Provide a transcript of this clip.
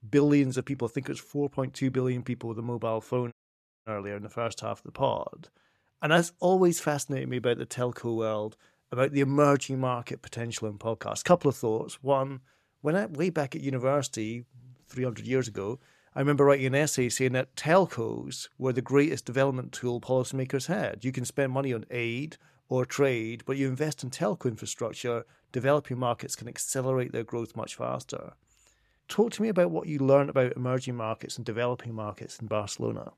billions of people I think it was four point two billion people with a mobile phone earlier in the first half of the pod, and that 's always fascinated me about the telco world about the emerging market potential in podcasts. A couple of thoughts one when I, way back at university three hundred years ago, I remember writing an essay saying that telcos were the greatest development tool policymakers had. You can spend money on aid or trade, but you invest in telco infrastructure. Developing markets can accelerate their growth much faster. Talk to me about what you learned about emerging markets and developing markets in Barcelona.